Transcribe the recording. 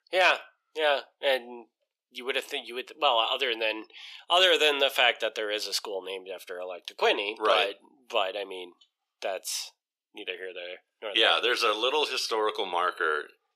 Yeah. Yeah. And you would have th- you would well other than other than the fact that there is a school named after Electa Quinney, right? But, but I mean, that's neither here there nor yeah, there. Yeah, there's a little historical marker